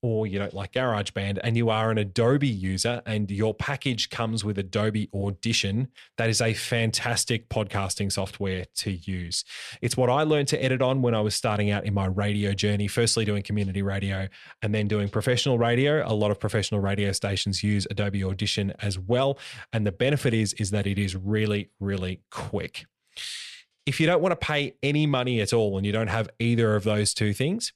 or you don't like garageband and you are an adobe user and your package comes with adobe audition that is a fantastic podcasting software to use it's what i learned to edit on when i was starting out in my radio journey firstly doing community radio and then doing professional radio a lot of professional radio stations use adobe audition as well and the benefit is is that it is really really quick if you don't want to pay any money at all and you don't have either of those two things,